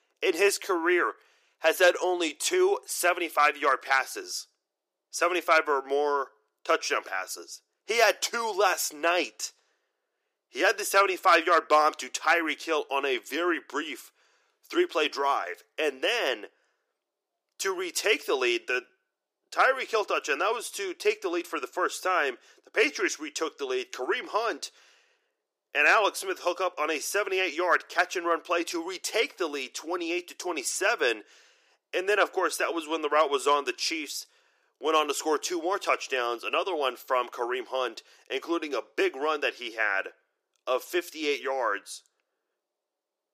in his career, has had only two 75 yard passes, 75 or more touchdown passes. He had two last night. He had the 75 yard bomb to Tyreek Kill on a very brief three-play drive. And then to retake the lead, the Tyree Kill touch, and that was to take the lead for the first time. The Patriots retook the lead. Kareem Hunt and Alex Smith hook up on a 78-yard catch and run play to retake the lead 28-27. to And then, of course, that was when the route was on the Chiefs. Went on to score two more touchdowns, another one from Kareem Hunt, including a big run that he had of 58 yards,